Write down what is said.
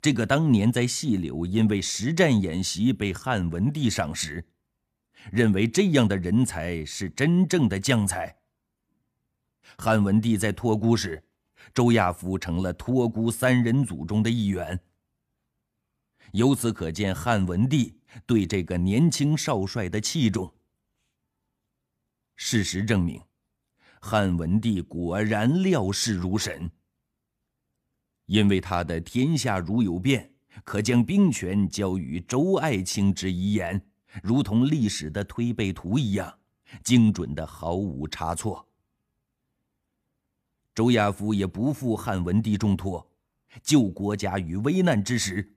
这个当年在细柳，因为实战演习被汉文帝赏识，认为这样的人才是真正的将才。汉文帝在托孤时，周亚夫成了托孤三人组中的一员。由此可见，汉文帝对这个年轻少帅的器重。事实证明，汉文帝果然料事如神。因为他的“天下如有变，可将兵权交于周爱卿”之遗言，如同历史的推背图一样，精准的毫无差错。周亚夫也不负汉文帝重托，救国家于危难之时